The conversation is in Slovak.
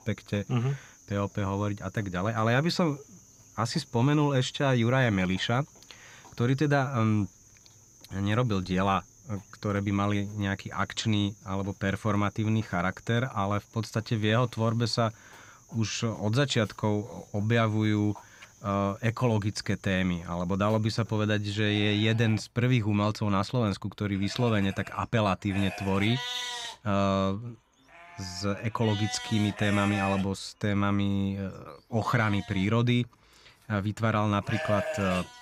uh-huh. POP hovoriť a tak ďalej, ale ja by som asi spomenul ešte Juraja Meliša, ktorý teda um, nerobil diela, ktoré by mali nejaký akčný alebo performatívny charakter, ale v podstate v jeho tvorbe sa už od začiatkov objavujú ekologické témy. Alebo dalo by sa povedať, že je jeden z prvých umelcov na Slovensku, ktorý vyslovene tak apelatívne tvorí uh, s ekologickými témami alebo s témami ochrany prírody. Vytváral napríklad